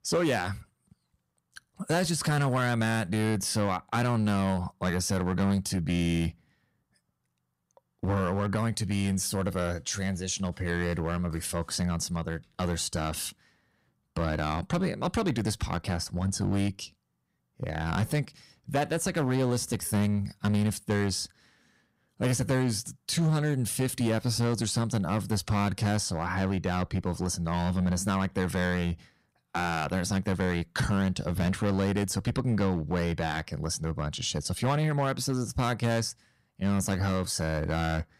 so yeah, that's just kind of where I'm at, dude. So I, I don't know. Like I said, we're going to be we're, we're going to be in sort of a transitional period where I'm going to be focusing on some other other stuff, but i probably I'll probably do this podcast once a week. Yeah, I think. That, that's like a realistic thing I mean if there's like I said there's 250 episodes or something of this podcast so I highly doubt people have listened to all of them and it's not like they're very uh, not like they're very current event related so people can go way back and listen to a bunch of shit so if you want to hear more episodes of this podcast you know it's like Hope said uh,